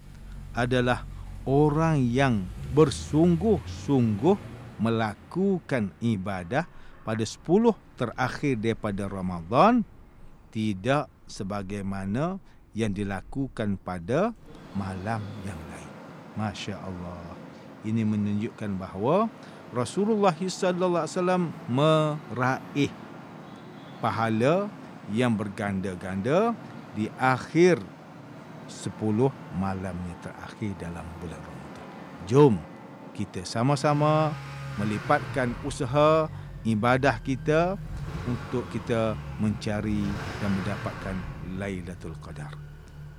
adalah orang yang bersungguh-sungguh melakukan ibadah pada 10 terakhir daripada Ramadan tidak sebagaimana yang dilakukan pada malam yang lain. Masya-Allah. Ini menunjukkan bahawa Rasulullah sallallahu alaihi wasallam meraih pahala yang berganda-ganda di akhir sepuluh malamnya terakhir dalam bulan Ramadan. Jom kita sama-sama melipatkan usaha ibadah kita untuk kita mencari dan mendapatkan Lailatul Qadar.